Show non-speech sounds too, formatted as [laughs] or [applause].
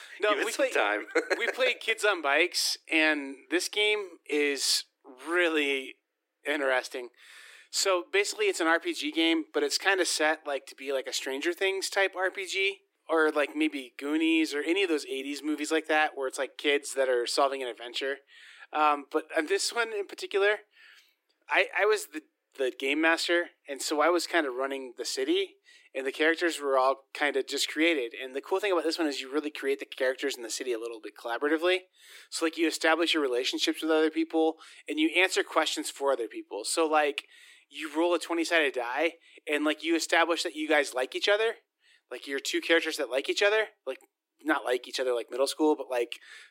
No, [laughs] Give we [some] play. Time. [laughs] we play kids on bikes, and this game is really interesting. So basically, it's an RPG game, but it's kind of set like to be like a Stranger Things type RPG, or like maybe Goonies, or any of those '80s movies like that, where it's like kids that are solving an adventure. Um, but and this one in particular, I I was the, the game master, and so I was kind of running the city. And the characters were all kind of just created. And the cool thing about this one is you really create the characters in the city a little bit collaboratively. So, like, you establish your relationships with other people and you answer questions for other people. So, like, you roll a 20 sided die and, like, you establish that you guys like each other. Like, you're two characters that like each other. Like, not like each other like middle school but like